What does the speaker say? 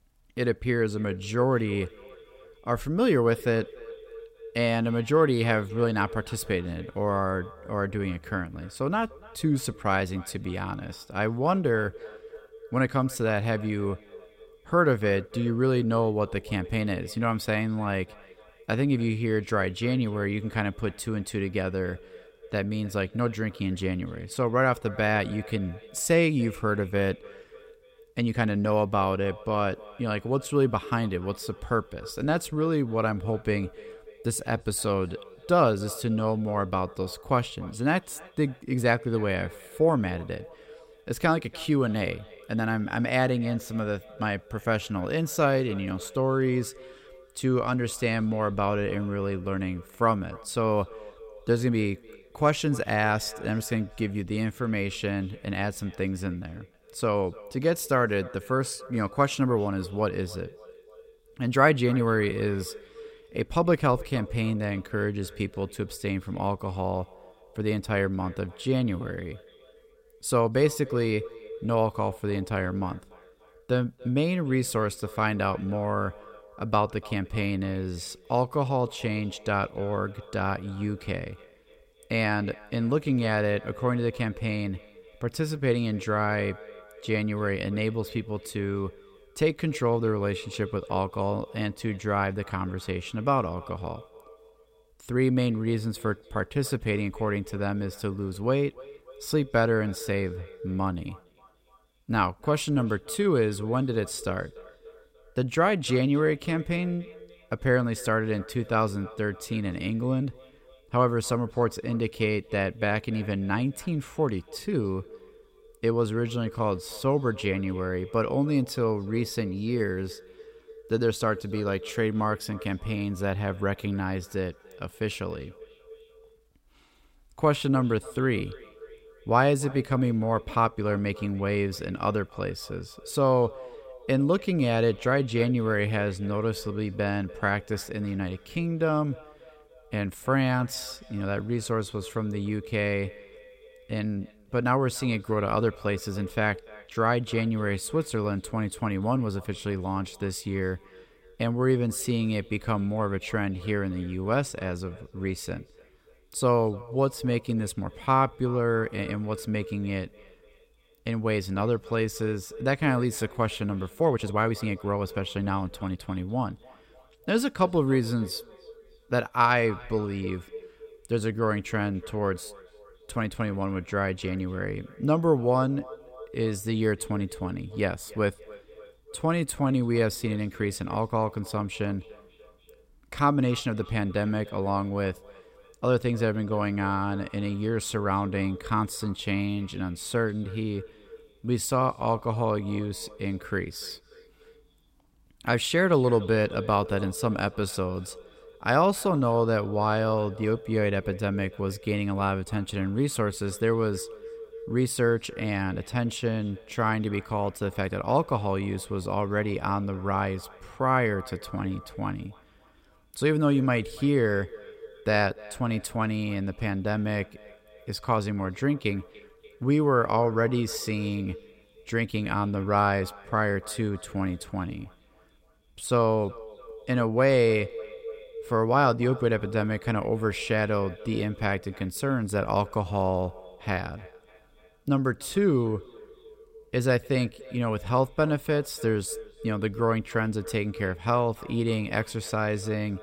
it appears a majority are familiar with it. And a majority have really not participated in it or are, or are doing it currently. So, not too surprising to be honest. I wonder when it comes to that, have you heard of it? Do you really know what the campaign is? You know what I'm saying? Like, I think if you hear dry January, you can kind of put two and two together. That means like no drinking in January. So, right off the bat, you can say you've heard of it and you kind of know about it, but you know, like what's really behind it? What's the purpose? And that's really what I'm hoping this episode does is to know more about those questions. And that's the, exactly the way I formatted it. It's kind of like a QA. And then I'm I'm adding in some of the my professional insight and you know stories to understand more about it and really learning from it. So there's gonna be questions asked and I'm just gonna give you the information and add some things in there. So to get started, the first, you know, question number one is what is it? And dry January is a public health campaign that encourages people to abstain from alcohol for the entire month of January. So basically, no alcohol for the entire month. The main resource to find out more about the campaign is alcoholchange.org.uk. And in looking at it, according to the campaign, participating in dry January enables people to take control of the relationship with alcohol and to drive the conversation about alcohol three main reasons for participating according to them is to lose weight sleep better and save money now question number two is when did it start the dry january campaign apparently started in 2013 in england however some reports indicate that back in even 1942 it was originally called sober january but only until recent years did there start to be like trademarks and campaigns that have recognized it officially question number three why is it becoming more popular making waves in other places so in looking at it dry january has noticeably been practiced in the united kingdom and france you know that resource was from the uk in but now we're seeing it grow to other places. In fact, dry January, Switzerland 2021 was officially launched this year. And we're even seeing it become more of a trend here in the US as of recent. So, what's making this more popular and what's making it in ways in other places? That kind of leads to question number four, which is why are we seeing it grow, especially now in 2021? There's a couple of reasons that I believe there's a growing trend towards. 2021 with dry January. Number one is the year 2020. Yes, with 2020, we have seen an increase in alcohol consumption, combination of the pandemic, along with other things that have been going on in a year surrounding constant change and uncertainty. We saw alcohol use increase. I've shared a little bit about that in some episodes. I also know that while the opioid epidemic was gaining a lot of attention and resources, there was research and attention trying to be called to the fact that alcohol use was already on the rise prior to 2020. So, even though you might hear that 2020 and the pandemic is causing more drinking, we were already seeing drinking on the rise prior to 2020. So, in a way, for a while, the opioid epidemic kind of overshadowed the impact and concerns that alcohol had. Number two is I think, you know, with health benefits, there's, you know, the growing trends of taking care of health, eating, exercising,